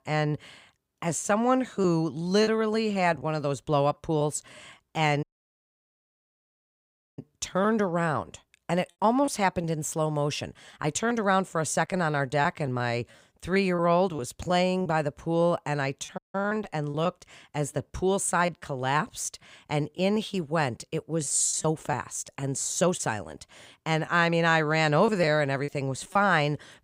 And, as someone who literally had one of those blow up pools and turned around and it almost happened in slow motion. I turned around for a second on our deck and my 3 year old was playing by the pool and I turned and looked as the poolside collapsed and in he went. It was so fast and so silent. And I mean I ran over there and everything was fine,